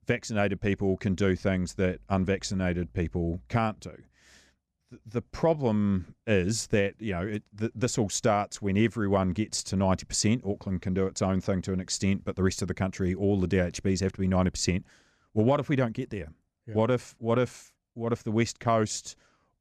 Vaccinated people can do things that unvaccinated people can't do. The problem is that you know it, th- this all starts when everyone gets to ninety percent. Auckland can do its own thing to an extent, but the rest of the country, all the DHBs have to be ninety percent. Well, what if we don't get there? Yeah. What if what if what if the west coast,